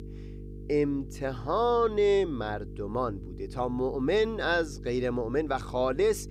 امتحان مردمان بوده تا مؤمن از غیر مؤمن و خالص